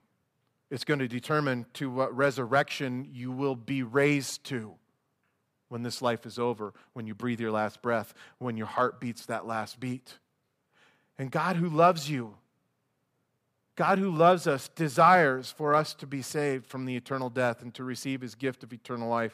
It's going to determine to what resurrection you will be raised to when this life is over, when you breathe your last breath, when your heart beats that last beat. And God, who loves you, God, who loves us, desires for us to be saved from the eternal death and to receive his gift of eternal